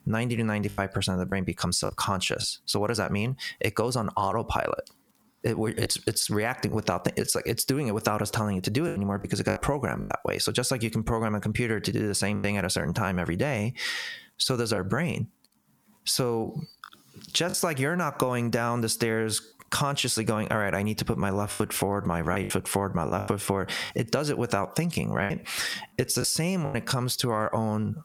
90 to 95% of the brain becomes subconscious. So, what does that mean? It goes on autopilot. It, it's, it's reacting without, the, it's like it's doing it without us telling it to do it anymore because it got programmed that way. So, just like you can program a computer to do the same thing at a certain time every day, so does our brain. So, just like you're not going down the stairs. Consciously going, all right, I need to put my left foot forward, my right foot forward, my left foot forward. It does it without thinking, right? It's the same when it comes to our own